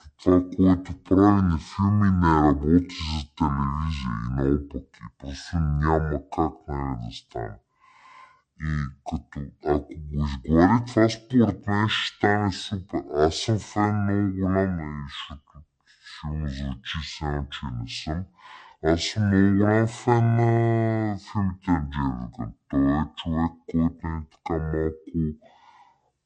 това, което прави на филми, не работи за телевизия и наопаки. Просто няма как нали, да стане. И като, ако го изглади, това според мен ще стане супер. Аз съм фен много голям, защото сигурно звучи се, че не съм. Аз съм много голям фен на филмите на Джеймс Гън. Той е човек, който не е така малко